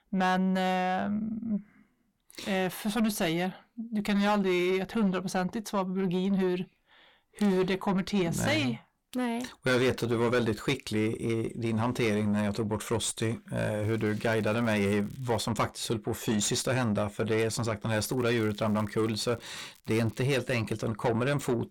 Men, eh, för som du säger, du kan ju aldrig ge ett hundraprocentigt svar på biologin hur, hur det kommer till Nej. sig. Nej. Och Jag vet att du var väldigt skicklig i din hantering när jag tog bort Frosty. Eh, hur du guidade mig i vad som faktiskt höll på fysiskt att hända. För det är som sagt det här stora djuret ramlar omkull. Det är inte helt enkelt om det kommer en